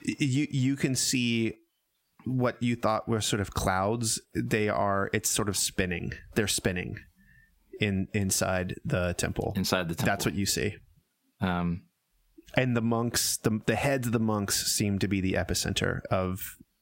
you you can see what you thought were sort of clouds. They are. It's sort of spinning. They're spinning. In, inside the temple. Inside the temple. That's what you see. Um, and the monks, the, the heads of the monks seem to be the epicenter of